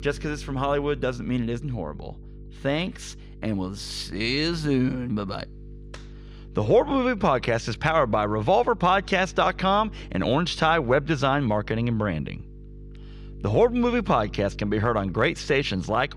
just because it's from Hollywood doesn't mean it isn't horrible. Thanks, and we'll see you soon. Bye bye. The Horrible Movie Podcast is powered by RevolverPodcast.com and Orange Tie Web Design, Marketing, and Branding. The Horrible Movie Podcast can be heard on great stations like